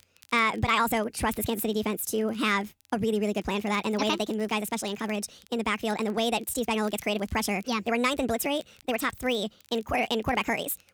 Uh, but I also trust this Kansas City defense to have. A really, really good plan for that, and the way okay. that they can move guys, especially in coverage in the backfield, and the way that Steve Bagnall gets creative with pressure. Yeah, they were ninth in blitz rate, but they were top three in quarter in quarterback hurries,